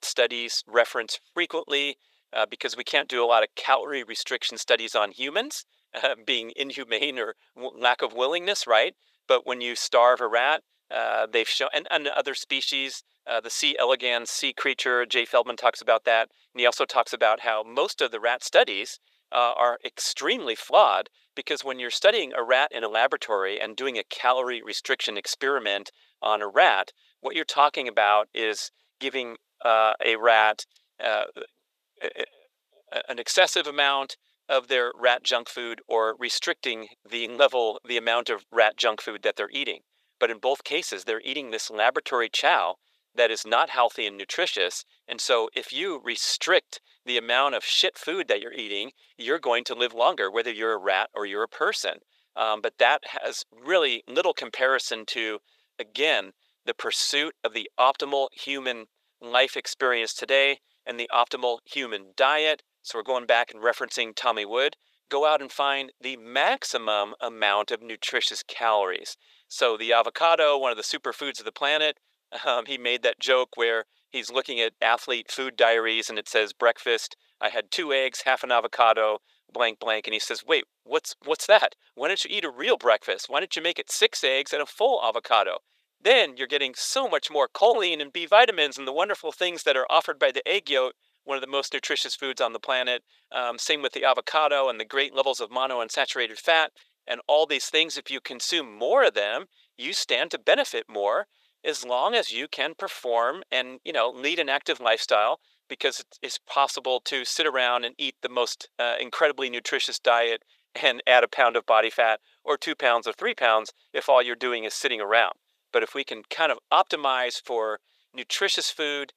studies referenced frequently uh, because we can't do a lot of calorie restriction studies on humans. Uh, being inhumane or lack of willingness, right? But when you starve a rat, uh, they've shown and, and other species, uh, the sea elegans sea creature, Jay Feldman talks about that. And he also talks about how most of the rat studies uh, are extremely flawed because when you're studying a rat in a laboratory and doing a calorie restriction experiment on a rat, what you're talking about is giving uh, a rat uh, a, a, an excessive amount. Of their rat junk food or restricting the level, the amount of rat junk food that they're eating. But in both cases, they're eating this laboratory chow that is not healthy and nutritious. And so if you restrict the amount of shit food that you're eating, you're going to live longer, whether you're a rat or you're a person. Um, but that has really little comparison to, again, the pursuit of the optimal human life experience today and the optimal human diet. So we're going back and referencing Tommy Wood. Go out and find the maximum amount of nutritious calories. So the avocado, one of the superfoods of the planet. Um, he made that joke where he's looking at athlete food diaries and it says breakfast: I had two eggs, half an avocado, blank, blank. And he says, "Wait, what's what's that? Why don't you eat a real breakfast? Why don't you make it six eggs and a full avocado? Then you're getting so much more choline and B vitamins and the wonderful things that are offered by the egg yolk." One of the most nutritious foods on the planet. Um, same with the avocado and the great levels of monounsaturated fat and all these things. If you consume more of them, you stand to benefit more as long as you can perform and you know lead an active lifestyle because it's possible to sit around and eat the most uh, incredibly nutritious diet and add a pound of body fat or two pounds or three pounds if all you're doing is sitting around. But if we can kind of optimize for nutritious food